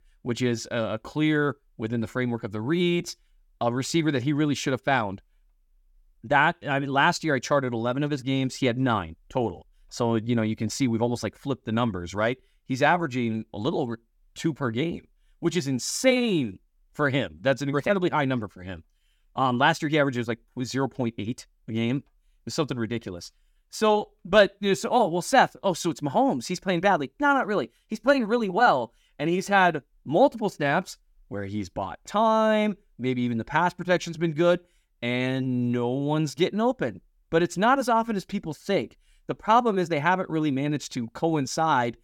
which is a clear, within the framework of the reads, a receiver that he really should have found. That I mean, last year I charted eleven of his games. He had nine total. So you know you can see we've almost like flipped the numbers, right? He's averaging a little over two per game, which is insane for him. That's an incredibly high number for him. Um Last year he averaged, like was zero point eight a game. It's something ridiculous. So, but you know, so, oh well, Seth. Oh, so it's Mahomes. He's playing badly. No, not really. He's playing really well, and he's had multiple snaps where he's bought time. Maybe even the pass protection's been good. And no one's getting open. But it's not as often as people think. The problem is they haven't really managed to coincide